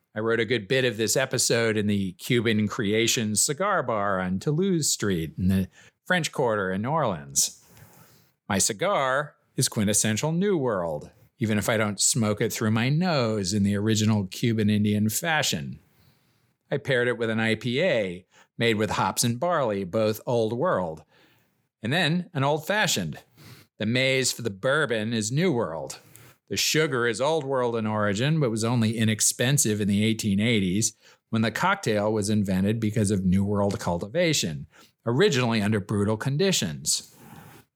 I wrote a good bit of this episode in the Cuban Creations cigar bar on Toulouse Street in the French Quarter in New Orleans. My cigar, Is quintessential New World, even if I don't smoke it through my nose in the original Cuban Indian fashion. I paired it with an IPA made with hops and barley, both Old World. And then an old fashioned. The maize for the bourbon is New World. The sugar is Old World in origin, but was only inexpensive in the 1880s when the cocktail was invented because of New World cultivation, originally under brutal conditions.